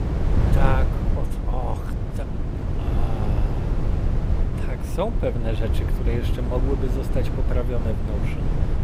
Tak, ot, och. Ta, a, tak, są pewne rzeczy, które jeszcze mogłyby zostać poprawione w notion.